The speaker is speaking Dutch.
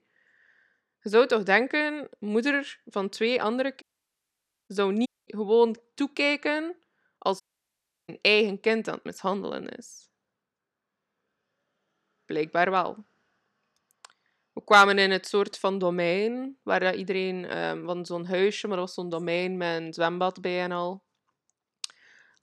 Je zou toch denken: moeder van twee andere kinderen zou niet gewoon toekijken als zijn eigen kind aan het mishandelen is. Blijkbaar wel kwamen in het soort van domein, waar iedereen, um, van zo'n huisje, maar was zo'n domein met een zwembad bij en al.